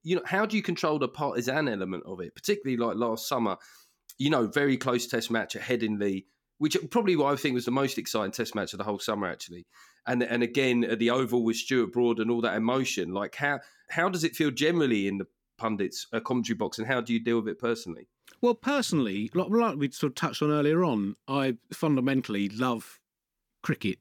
You know, how do you control the partisan element of it, particularly like last summer? You know, very close test match at Headingley, which probably what I think was the most exciting test match of the whole summer, actually. And and again, at the Oval with Stuart Broad and all that emotion. Like, how how does it feel generally in the pundits' uh, commentary box, and how do you deal with it personally? Well, personally, like we sort of touched on earlier on, I fundamentally love cricket